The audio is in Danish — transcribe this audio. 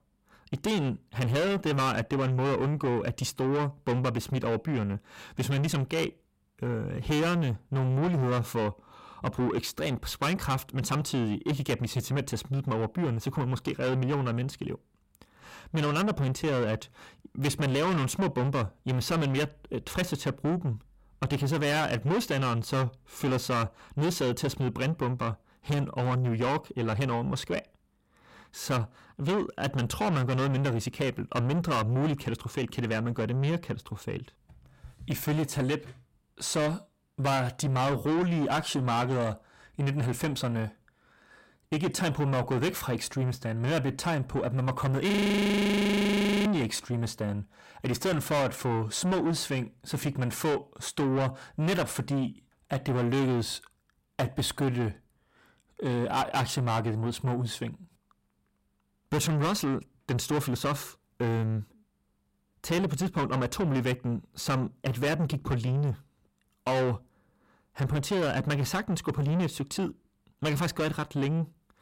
Ideen han havde, det var, at det var en måde at undgå, at de store bomber blev smidt over byerne. Hvis man ligesom gav øh, herrerne nogle muligheder for at bruge ekstremt sprængkraft, men samtidig ikke gav dem sentiment til at smide dem over byerne, så kunne man måske redde millioner af menneskeliv. Men nogle andre pointerede, at hvis man laver nogle små bomber, jamen så er man mere fristet til at bruge dem. Og det kan så være, at modstanderen så føler sig nødsaget til at smide brændbomber hen over New York eller hen over Moskva. Så ved at man tror, man gør noget mindre risikabelt og mindre muligt katastrofalt, kan det være, man gør det mere katastrofalt. Ifølge Taleb, så var de meget rolige aktiemarkeder i 1990'erne ikke et tegn på, at man var gået væk fra ekstremestanden, men et tegn på, at man var kommet ind i ekstremestanden. At i stedet for at få små udsving, så fik man få store, netop fordi, at det var lykkedes at beskytte øh, aktiemarkedet mod små udsving. Bertram Russell, den store filosof, øhm, talte på et tidspunkt om atomligvægten som at verden gik på linje. Og han pointerede, at man kan sagtens gå på linje et stykke tid. Man kan faktisk gøre det ret længe.